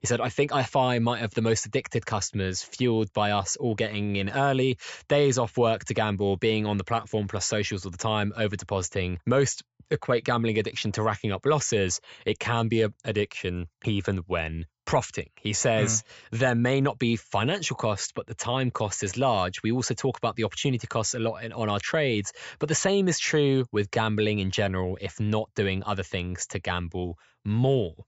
he said i think if i fi might have the most addicted customers fueled by us all getting in early days off work to gamble being on the platform plus socials all the time over depositing most equate gambling addiction to racking up losses it can be an addiction even when profiting he says mm. there may not be financial costs but the time cost is large we also talk about the opportunity cost a lot in, on our trades but the same is true with gambling in general if not doing other things to gamble more